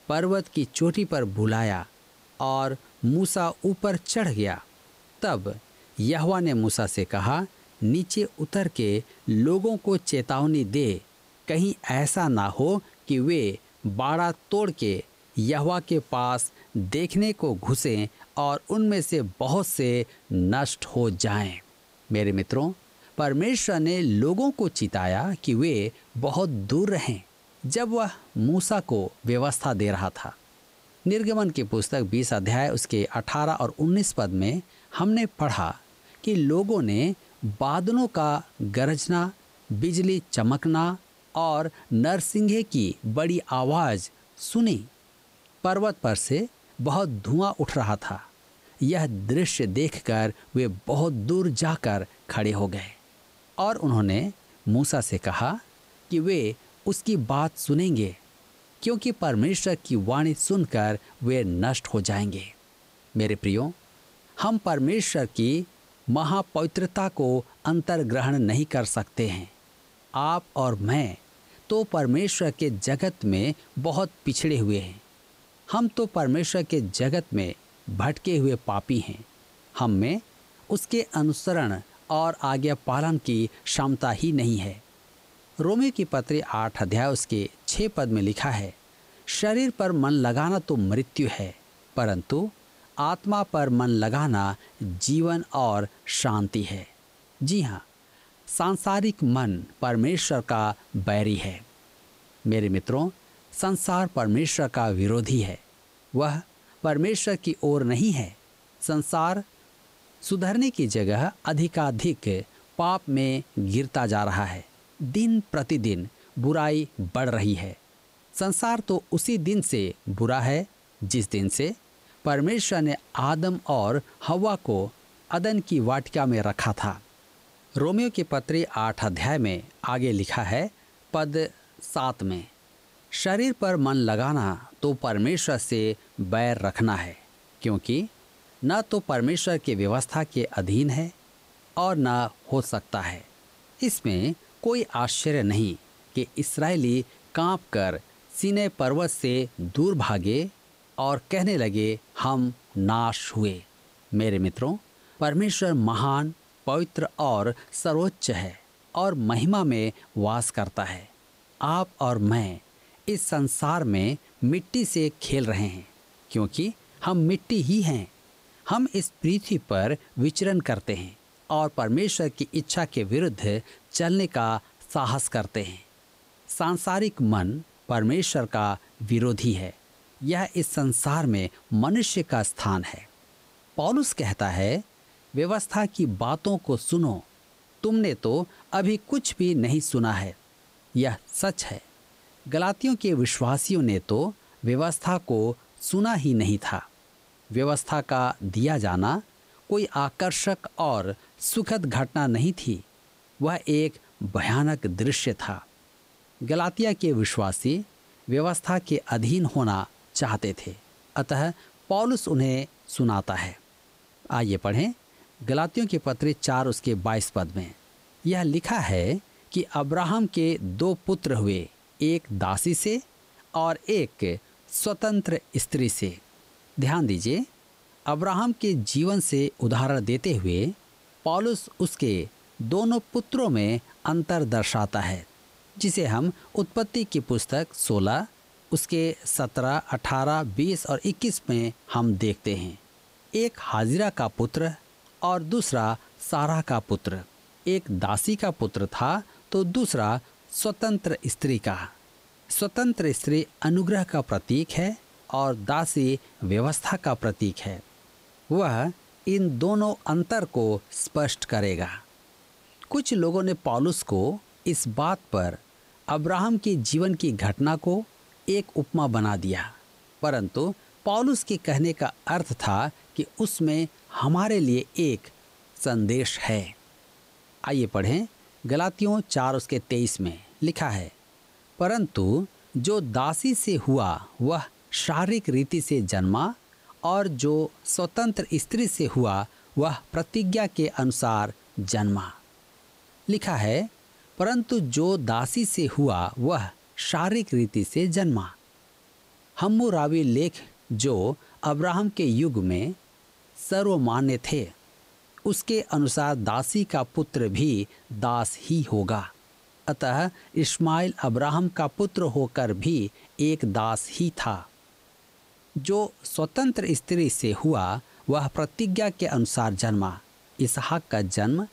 पर्वत की चोटी पर बुलाया और मूसा ऊपर चढ़ गया तब यह ने मूसा से कहा नीचे उतर के लोगों को चेतावनी दे कहीं ऐसा ना हो कि वे बाड़ा तोड़ के यहवा के पास देखने को घुसे और उनमें से बहुत से नष्ट हो जाएं मेरे मित्रों परमेश्वर ने लोगों को चिताया कि वे बहुत दूर रहें जब वह मूसा को व्यवस्था दे रहा था निर्गमन के पुस्तक 20 अध्याय उसके 18 और 19 पद में हमने पढ़ा कि लोगों ने बादलों का गरजना बिजली चमकना और नरसिंह की बड़ी आवाज़ सुनी पर्वत पर से बहुत धुआं उठ रहा था यह दृश्य देखकर वे बहुत दूर जाकर खड़े हो गए और उन्होंने मूसा से कहा कि वे उसकी बात सुनेंगे क्योंकि परमेश्वर की वाणी सुनकर वे नष्ट हो जाएंगे मेरे प्रियों, हम परमेश्वर की को अंतर्ग्रहण नहीं कर सकते हैं आप और मैं तो परमेश्वर के जगत में बहुत पिछड़े हुए हैं हम तो परमेश्वर के जगत में भटके हुए पापी हैं हम में उसके अनुसरण और आज्ञा पालन की क्षमता ही नहीं है रोमे की पत्र आठ अध्याय उसके पद में लिखा है शरीर पर मन लगाना तो मृत्यु है परंतु आत्मा पर मन लगाना जीवन और शांति है जी हां सांसारिक मन परमेश्वर का बैरी है मेरे मित्रों संसार परमेश्वर का विरोधी है वह परमेश्वर की ओर नहीं है संसार सुधरने की जगह अधिकाधिक पाप में गिरता जा रहा है दिन प्रतिदिन बुराई बढ़ रही है संसार तो उसी दिन से बुरा है जिस दिन से परमेश्वर ने आदम और हवा को अदन की वाटिका में रखा था रोमियो के पत्री आठ अध्याय में आगे लिखा है पद सात में शरीर पर मन लगाना तो परमेश्वर से बैर रखना है क्योंकि न तो परमेश्वर के व्यवस्था के अधीन है और न हो सकता है इसमें कोई आश्चर्य नहीं कि इसराइली कांप कर सीने पर्वत से दूर भागे और कहने लगे हम नाश हुए मेरे मित्रों परमेश्वर महान पवित्र और सर्वोच्च है और महिमा में वास करता है आप और मैं इस संसार में मिट्टी से खेल रहे हैं क्योंकि हम मिट्टी ही हैं हम इस पृथ्वी पर विचरण करते हैं और परमेश्वर की इच्छा के विरुद्ध चलने का साहस करते हैं सांसारिक मन परमेश्वर का विरोधी है यह इस संसार में मनुष्य का स्थान है पॉलुस कहता है व्यवस्था की बातों को सुनो तुमने तो अभी कुछ भी नहीं सुना है यह सच है गलातियों के विश्वासियों ने तो व्यवस्था को सुना ही नहीं था व्यवस्था का दिया जाना कोई आकर्षक और सुखद घटना नहीं थी वह एक भयानक दृश्य था गलातिया के विश्वासी व्यवस्था के अधीन होना चाहते थे अतः पॉलिस उन्हें सुनाता है आइए पढ़ें गलातियों के पत्र चार उसके बाईस पद में यह लिखा है कि अब्राहम के दो पुत्र हुए एक दासी से और एक स्वतंत्र स्त्री से ध्यान दीजिए अब्राहम के जीवन से उदाहरण देते हुए पॉलुस उसके दोनों पुत्रों में अंतर दर्शाता है जिसे हम उत्पत्ति की पुस्तक 16 उसके 17 18 20 और 21 में हम देखते हैं एक हाजिरा का पुत्र और दूसरा सारा का पुत्र एक दासी का पुत्र था तो दूसरा स्वतंत्र स्त्री का स्वतंत्र स्त्री अनुग्रह का प्रतीक है और दासी व्यवस्था का प्रतीक है वह इन दोनों अंतर को स्पष्ट करेगा कुछ लोगों ने पॉलुस को इस बात पर अब्राहम के जीवन की घटना को एक उपमा बना दिया परंतु पॉलुस के कहने का अर्थ था कि उसमें हमारे लिए एक संदेश है आइए पढ़ें गलातियों चार तेईस में लिखा है परंतु जो दासी से हुआ वह शारीरिक रीति से जन्मा और जो स्वतंत्र स्त्री से हुआ वह प्रतिज्ञा के अनुसार जन्मा लिखा है परंतु जो दासी से हुआ वह शारीरिक रीति से जन्मा हमुरावी लेख जो अब्राहम के युग में सर्वमान्य थे उसके अनुसार दासी का पुत्र भी दास ही होगा अतः इस्माइल अब्राहम का पुत्र होकर भी एक दास ही था जो स्वतंत्र स्त्री से हुआ वह प्रतिज्ञा के अनुसार जन्मा हक हाँ का जन्म